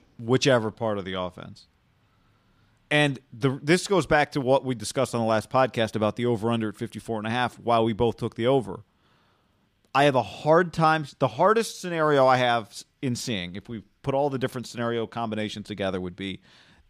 whichever part of the offense? And the, this goes back to what we discussed on the last podcast about the over-under at 54.5 while we both took the over i have a hard time the hardest scenario i have in seeing if we put all the different scenario combinations together would be